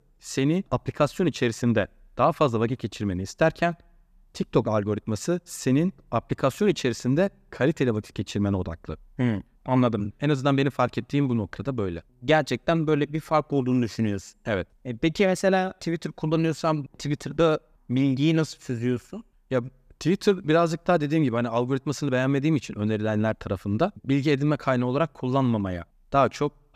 seni aplikasyon içerisinde daha fazla vakit geçirmeni isterken TikTok algoritması senin aplikasyon içerisinde kaliteli vakit geçirmene odaklı. Hmm, anladım. En azından beni fark ettiğim bu noktada böyle. Gerçekten böyle bir fark olduğunu düşünüyoruz. Evet. E, peki mesela Twitter kullanıyorsam Twitter'da bilgiyi nasıl çözüyorsun? Ya Twitter birazcık daha dediğim gibi hani algoritmasını beğenmediğim için önerilenler tarafında bilgi edinme kaynağı olarak kullanmamaya daha çok